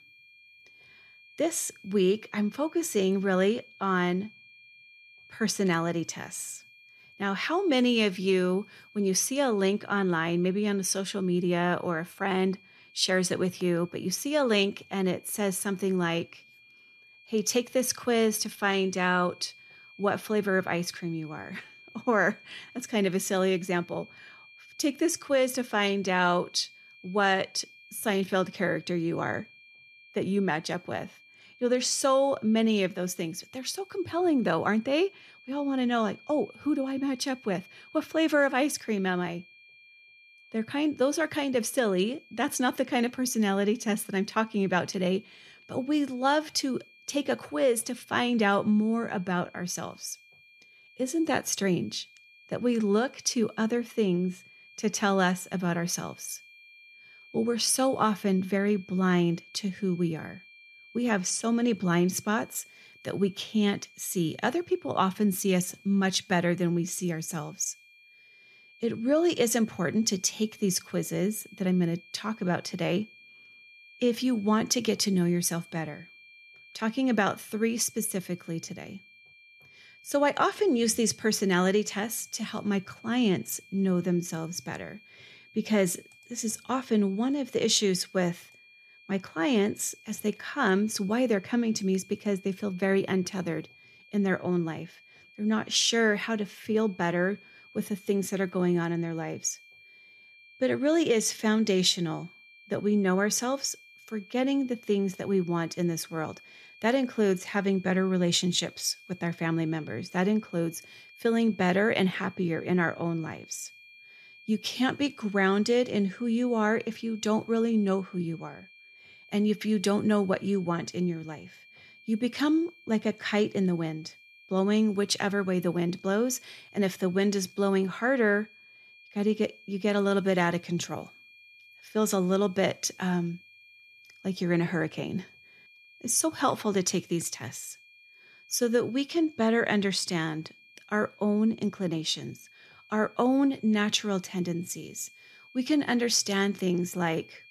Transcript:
This week, I'm focusing really on personality tests. Now, how many of you, when you see a link online, maybe on the social media or a friend shares it with you, but you see a link and it says something like, Hey, take this quiz to find out what flavor of ice cream you are. or that's kind of a silly example. Take this quiz to find out what Seinfeld character you are that you match up with. You know, there's so many of those things. They're so compelling, though, aren't they? We all want to know, like, oh, who do I match up with? What flavor of ice cream am I? They're kind. Those are kind of silly. That's not the kind of personality test that I'm talking about today. But we love to take a quiz to find out more about ourselves. Isn't that strange that we look to other things to tell us about ourselves? Well, we're so often very blind to who we are. We have so many blind spots that we can't see. Other people often see us much better than we see ourselves. It really is important to take these quizzes that I'm going to talk about today if you want to get to know yourself better. I'm talking about three specifically today. So, I often use these personality tests to help my clients know themselves better because this is often one of the issues with. My clients, as they come, so why they're coming to me is because they feel very untethered in their own life. They're not sure how to feel better with the things that are going on in their lives. But it really is foundational that we know ourselves for getting the things that we want in this world. That includes having better relationships with our family members, that includes feeling better and happier in our own lives. You can't be grounded in who you are if you don't really know who you are. And if you don't know what you want in your life, you become like a kite in the wind, blowing whichever way the wind blows. And if the wind is blowing harder, you, gotta get, you get a little bit out of control. It feels a little bit um, like you're in a hurricane. It's so helpful to take these tests so that we can better understand our own inclinations, our own natural tendencies. We can understand things like,